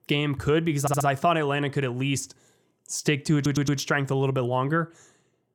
game could, because I thought Atlanta could at least stick to its strength a little bit longer.